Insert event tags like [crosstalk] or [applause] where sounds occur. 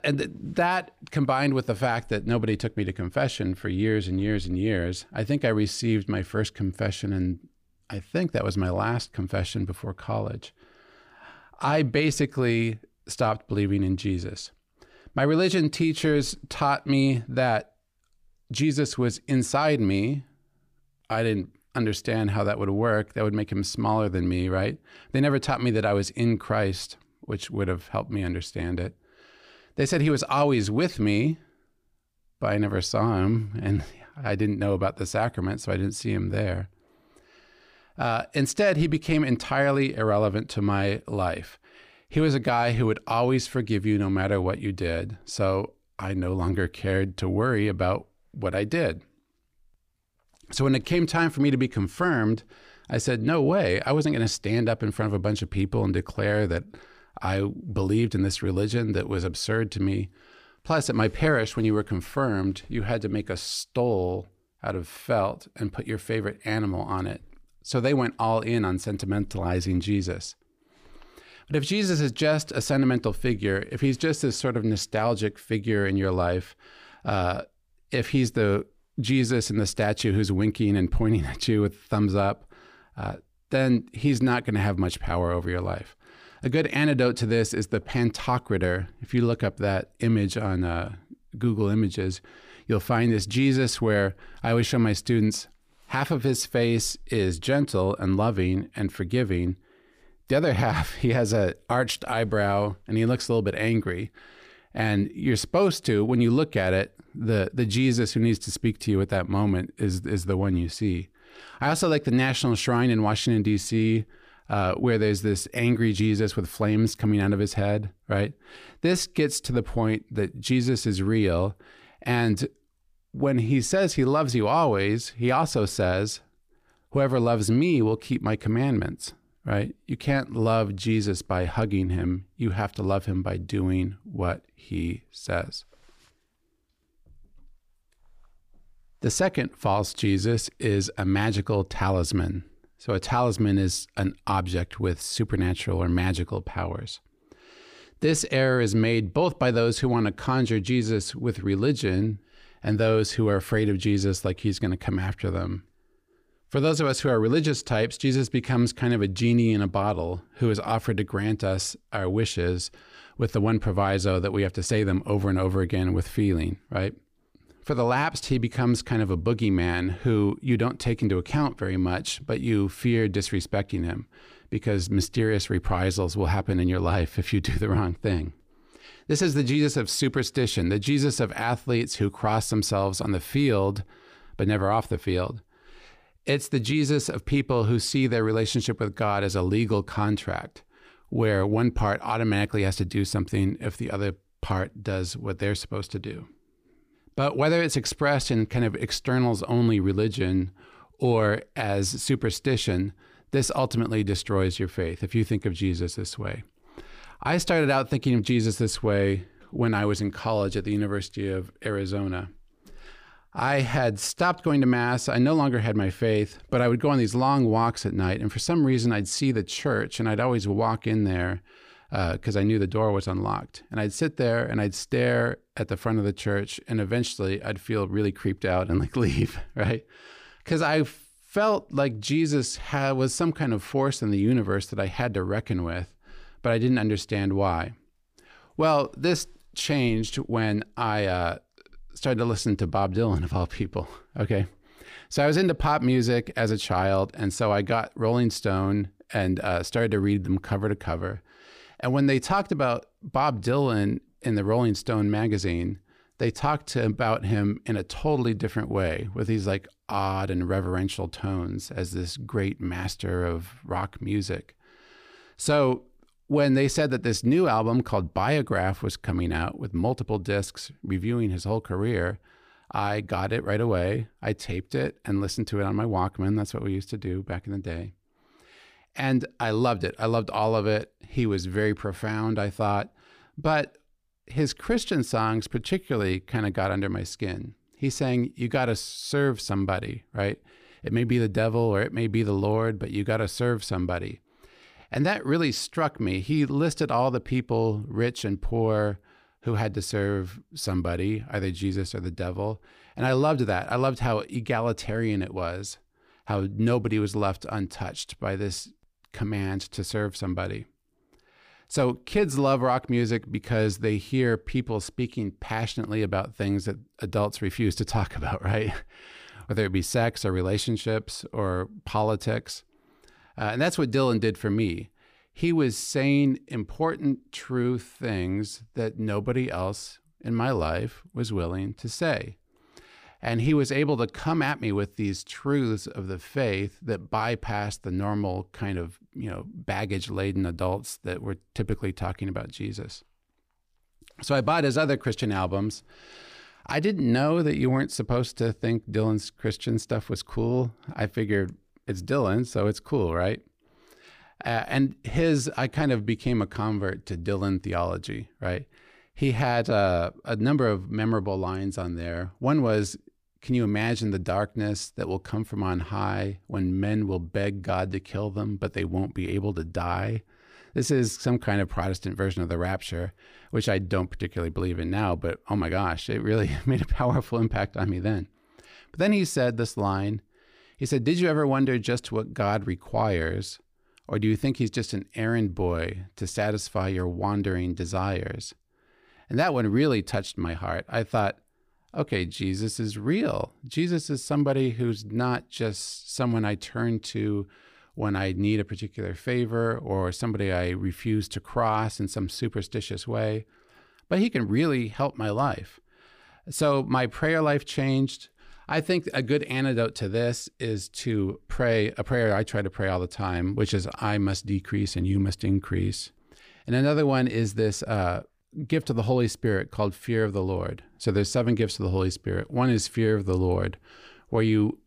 and th- that combined with the fact that nobody took me to confession for years and years and years, I think I received my first confession, and I think that was my last confession before college. I basically stopped believing in Jesus. My religion teachers taught me that. Jesus was inside me. I didn't understand how that would work. That would make him smaller than me, right? They never taught me that I was in Christ, which would have helped me understand it. They said he was always with me, but I never saw him, and I didn't know about the sacrament, so I didn't see him there. Uh, instead, he became entirely irrelevant to my life. He was a guy who would always forgive you no matter what you did, so I no longer cared to worry about. What I did. So when it came time for me to be confirmed, I said, No way. I wasn't going to stand up in front of a bunch of people and declare that I believed in this religion that was absurd to me. Plus, at my parish, when you were confirmed, you had to make a stole out of felt and put your favorite animal on it. So they went all in on sentimentalizing Jesus. But if Jesus is just a sentimental figure, if he's just this sort of nostalgic figure in your life, uh, if he's the Jesus in the statue who's winking and pointing at you with thumbs up, uh, then he's not going to have much power over your life. A good antidote to this is the Pantocrator. If you look up that image on uh, Google Images, you'll find this Jesus, where I always show my students: half of his face is gentle and loving and forgiving; the other half, he has a arched eyebrow and he looks a little bit angry. And you're supposed to, when you look at it, the, the Jesus who needs to speak to you at that moment is, is the one you see. I also like the National Shrine in Washington, D.C., uh, where there's this angry Jesus with flames coming out of his head, right? This gets to the point that Jesus is real. And when he says he loves you always, he also says, Whoever loves me will keep my commandments right you can't love jesus by hugging him you have to love him by doing what he says the second false jesus is a magical talisman so a talisman is an object with supernatural or magical powers this error is made both by those who want to conjure jesus with religion and those who are afraid of jesus like he's going to come after them for those of us who are religious types jesus becomes kind of a genie in a bottle who is offered to grant us our wishes with the one proviso that we have to say them over and over again with feeling right for the lapsed he becomes kind of a boogeyman who you don't take into account very much but you fear disrespecting him because mysterious reprisals will happen in your life if you do the wrong thing this is the jesus of superstition the jesus of athletes who cross themselves on the field but never off the field it's the Jesus of people who see their relationship with God as a legal contract, where one part automatically has to do something if the other part does what they're supposed to do. But whether it's expressed in kind of externals only religion or as superstition, this ultimately destroys your faith if you think of Jesus this way. I started out thinking of Jesus this way when I was in college at the University of Arizona. I had stopped going to Mass. I no longer had my faith, but I would go on these long walks at night. And for some reason, I'd see the church and I'd always walk in there because uh, I knew the door was unlocked. And I'd sit there and I'd stare at the front of the church and eventually I'd feel really creeped out and like leave, right? Because I felt like Jesus had, was some kind of force in the universe that I had to reckon with, but I didn't understand why. Well, this changed when I. Uh, Started to listen to Bob Dylan of all people. Okay. So I was into pop music as a child. And so I got Rolling Stone and uh, started to read them cover to cover. And when they talked about Bob Dylan in the Rolling Stone magazine, they talked to him about him in a totally different way with these like odd and reverential tones as this great master of rock music. So when they said that this new album called Biograph was coming out with multiple discs reviewing his whole career, I got it right away. I taped it and listened to it on my Walkman. That's what we used to do back in the day. And I loved it. I loved all of it. He was very profound, I thought. But his Christian songs, particularly, kind of got under my skin. He's sang, You gotta serve somebody, right? It may be the devil or it may be the Lord, but you gotta serve somebody. And that really struck me. He listed all the people, rich and poor, who had to serve somebody, either Jesus or the devil. And I loved that. I loved how egalitarian it was, how nobody was left untouched by this command to serve somebody. So kids love rock music because they hear people speaking passionately about things that adults refuse to talk about, right? [laughs] Whether it be sex or relationships or politics. Uh, and that's what Dylan did for me. He was saying important, true things that nobody else in my life was willing to say. And he was able to come at me with these truths of the faith that bypassed the normal kind of, you know, baggage laden adults that were typically talking about Jesus. So I bought his other Christian albums. I didn't know that you weren't supposed to think Dylan's Christian stuff was cool. I figured. It's Dylan, so it's cool, right? Uh, and his, I kind of became a convert to Dylan theology, right? He had uh, a number of memorable lines on there. One was Can you imagine the darkness that will come from on high when men will beg God to kill them, but they won't be able to die? This is some kind of Protestant version of the rapture, which I don't particularly believe in now, but oh my gosh, it really made a powerful impact on me then. But then he said this line. He said, Did you ever wonder just what God requires? Or do you think he's just an errand boy to satisfy your wandering desires? And that one really touched my heart. I thought, okay, Jesus is real. Jesus is somebody who's not just someone I turn to when I need a particular favor or somebody I refuse to cross in some superstitious way, but he can really help my life. So my prayer life changed i think a good antidote to this is to pray a prayer i try to pray all the time which is i must decrease and you must increase and another one is this uh, gift of the holy spirit called fear of the lord so there's seven gifts of the holy spirit one is fear of the lord where you